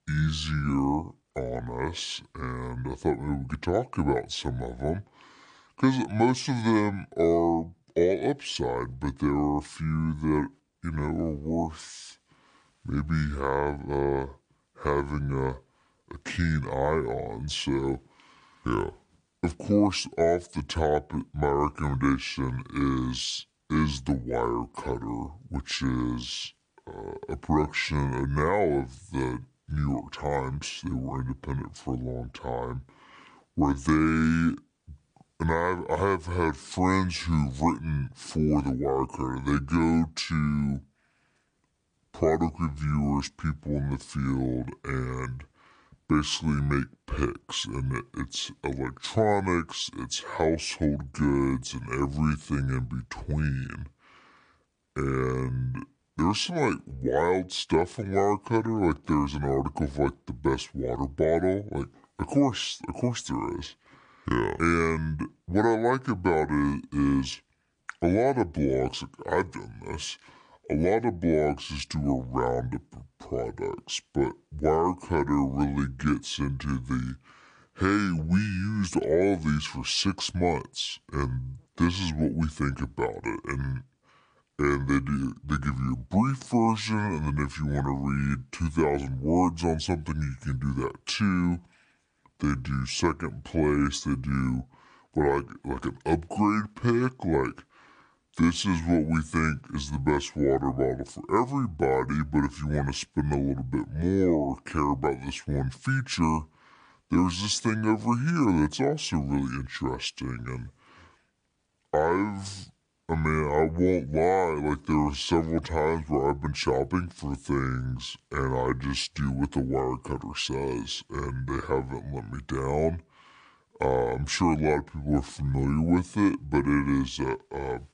easier on us, and I thought maybe we could talk about some of them, because most of them are all upside, but there are a few that you know are worth maybe have uh, having a, a keen eye on. So yeah, of course, off the top, my recommendation is is the Wirecutter, which is uh, a production now of the New York Times. They were independent for a long time, where they and I've, I have had friends who've written for the Wirecutter. They go to product reviewers people in the field and basically make picks and it's electronics it's household goods and everything in between and there's some like wild stuff on wirecutter like there's an article of like the best water bottle like of course of course there is yeah and what i like about it is a lot of blogs like i've done this a lot of blogs just do a roundup of products but wirecutter really gets into the hey we used all of these for six months and this is what we think about it and and they do they give you a brief version and then if you want to read 2000 words on something you can do that too they do second place they do what i like an upgrade pick like this is what we think is the best water bottle for everybody but if you want to spend a little bit more or care about this one feature there's this thing over here that's also really interesting and i've i mean i won't lie like there are several times where i've been shopping for things and i just do what the wirecutter says and they haven't let me down uh, i'm sure a lot of people are familiar with it but it is a, a,